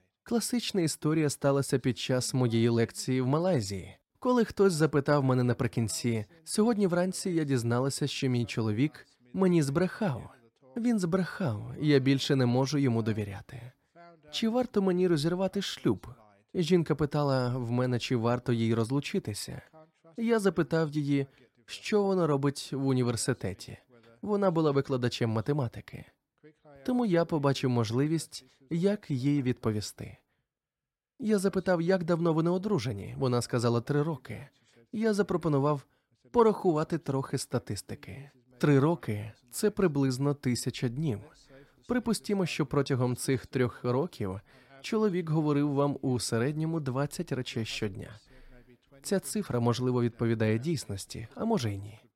Класична історія сталася під час моєї лекції в Малайзії. Коли хтось запитав мене наприкінці, сьогодні вранці я дізналася, що мій чоловік мені збрехав. Він збрехав, і я більше не можу йому довіряти. Чи варто мені розірвати шлюб? Жінка питала в мене, чи варто їй розлучитися. я запитав її, що вона робить в університеті. Вона була викладачем математики. Тому я побачив можливість, як їй відповісти. Я запитав, як давно вони одружені. Вона сказала три роки. Я запропонував порахувати трохи статистики. Три роки це приблизно тисяча днів. Припустімо, що протягом цих трьох років чоловік говорив вам у середньому 20 речей щодня. Ця цифра можливо відповідає дійсності, а може й ні.